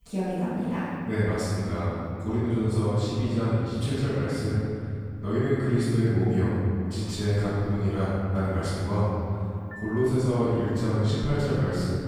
기억이 납니다. 네, 맞습니다. 고린도전서 12장 27절 말씀 너희는 그리스도의 몸이요 지체의 각 부분이라 라는 말씀과 골롯에서 1장 18절 말씀